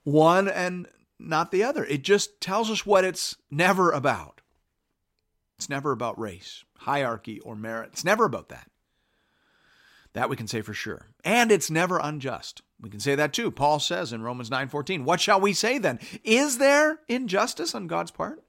one and not the other. It just tells us what it's never about. It's never about race, hierarchy or merit. It's never about that. That we can say for sure. And it's never unjust. We can say that too. Paul says in Romans 9:14, "What shall we say then? Is there injustice on God's part?"